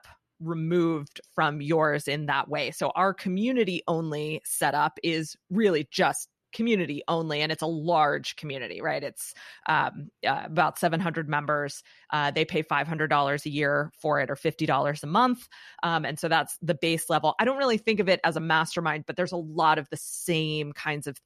removed from yours in that way. So our community only setup is really just community only and it's a large community right it's um, uh, about 700 members uh, they pay $500 a year for it or $50 a month um, and so that's the base level i don't really think of it as a mastermind but there's a lot of the same kinds of